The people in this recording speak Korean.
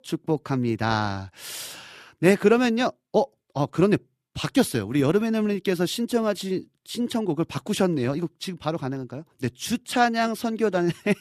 축복합니다. 네, 그러면요. 어, 아, 그런네 바뀌었어요. 우리 여름의 눈물님께서 신청하신 신청곡을 바꾸셨네요. 이거 지금 바로 가능한가요? 네. 주 찬양 선교단의